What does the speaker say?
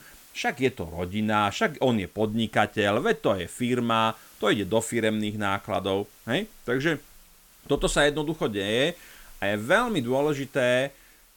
však je to rodina, však on je podnikateľ, veď to je firma, to ide do firemných nákladov. Hej? Takže toto sa jednoducho deje a je veľmi dôležité